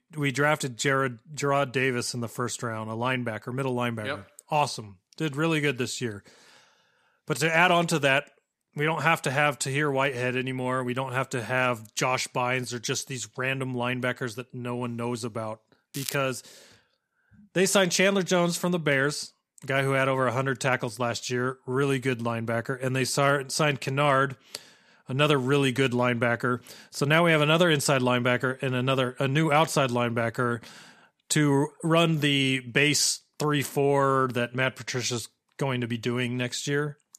we drafted Jared Gerard Davis in the first round, a linebacker, middle linebacker. Yep. Awesome. Did really good this year. But to add on to that, we don't have to have Tahir Whitehead anymore. We don't have to have Josh Bynes or just these random linebackers that no one knows about. Because they signed Chandler Jones from the Bears, a guy who had over a hundred tackles last year, really good linebacker, and they signed Kennard, another really good linebacker. So now we have another inside linebacker and another a new outside linebacker to run the base three four that Matt Patricia is going to be doing next year.